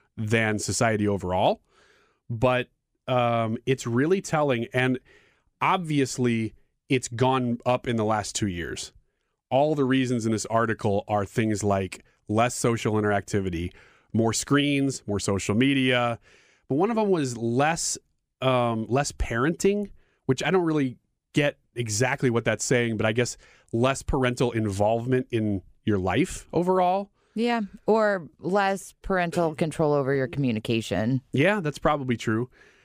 than society overall. But um, it's really telling. And obviously, it's gone up in the last two years. All the reasons in this article are things like less social interactivity. More screens, more social media, but one of them was less, um, less parenting, which I don't really get exactly what that's saying, but I guess less parental involvement in your life overall. Yeah, or less parental control over your communication. Yeah, that's probably true.